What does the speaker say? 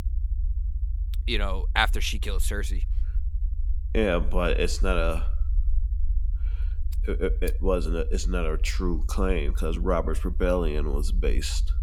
you know after she kills cersei yeah but it's not a it, it wasn't a it's not a true claim because robert's rebellion was based